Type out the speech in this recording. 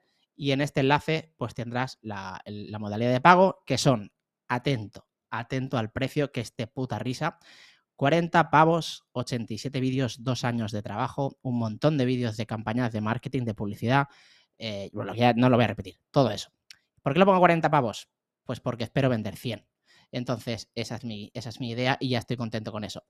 Y en este enlace, pues tendrás la, la modalidad de pago, que son: atento, atento al precio, que esté puta risa. 40 pavos, 87 vídeos, dos años de trabajo, un montón de vídeos de campañas de marketing, de publicidad. Eh, bueno, ya no lo voy a repetir, todo eso. ¿Por qué lo pongo 40 pavos? Pues porque espero vender 100. Entonces, esa es, mi, esa es mi idea y ya estoy contento con eso.